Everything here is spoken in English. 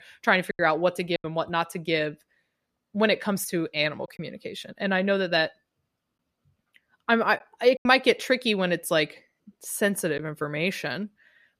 trying to figure out what to give and what not to give when it comes to animal communication. And I know that that I'm, I it might get tricky when it's like sensitive information,